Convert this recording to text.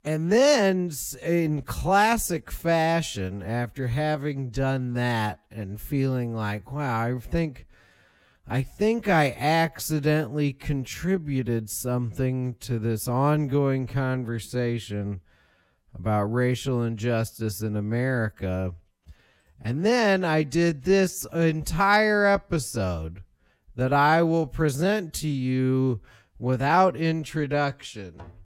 And then, in classic fashion, after having done that and feeling like, wow, I think. I think I accidentally contributed something to this ongoing conversation about racial injustice in America and then I did this entire episode that I will present to you without introduction